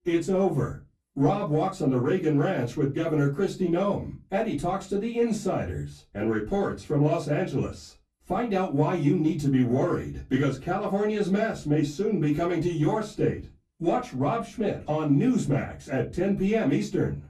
It's Over. Rob walks on the Reagan Ranch with Governor Christy Nome, and he talks to the insiders and reports from Los Angeles. Find out why you need to be worried because California's mess may soon be coming to your state. Watch Rob Schmidt on Newsmax at 10 p.m. Eastern.